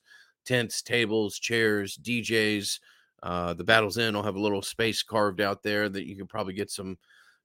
tents, tables, chairs, DJs. Uh, the battles in will have a little space carved out there that you can probably get some